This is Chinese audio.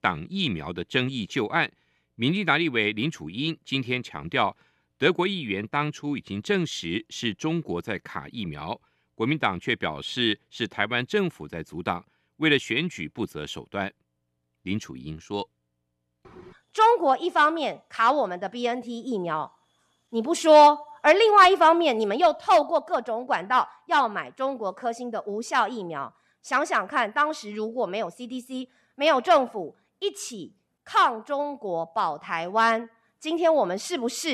党疫苗的争议旧案，民进党立委林楚英今天强调，德国议员当初已经证实是中国在卡疫苗，国民党却表示是台湾政府在阻挡。为了选举不择手段，林楚英说：“中国一方面卡我们的 B N T 疫苗，你不说；而另外一方面，你们又透过各种管道要买中国科兴的无效疫苗。想想看，当时如果没有 C D C，没有政府一起抗中国保台湾，今天我们是不是